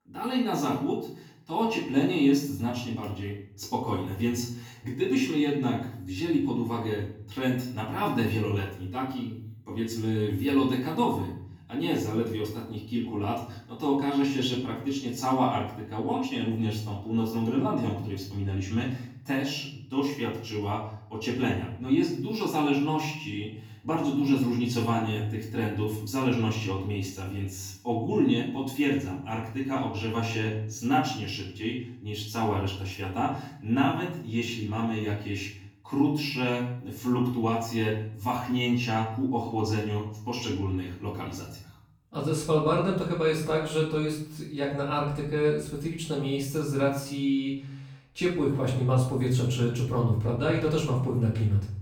dalej na zachód to ocieplenie jest znacznie bardziej spokojne. Więc gdybyśmy jednak wzięli pod uwagę trend naprawdę wieloletni, taki powiedzmy wielodekadowy, a nie zaledwie ostatnich kilku lat, no to okaże się, że praktycznie cała Arktyka, łącznie również z tą północną Grenlandią, o której wspominaliśmy, też doświadczyła ocieplenia. No jest dużo zależności, bardzo duże zróżnicowanie tych trendów w zależności od miejsca, więc ogólnie potwierdzam: Arktyka ogrzewa się znacznie szybciej niż cała reszta świata, nawet jeśli mamy jakieś Krótsze fluktuacje, wachnięcia ku ochłodzeniu w poszczególnych lokalizacjach. A ze Svalbardem to chyba jest tak, że to jest jak na Arktykę specyficzne miejsce z racji ciepłych, właśnie, mas powietrza czy, czy prądów, prawda? I to też ma wpływ na klimat.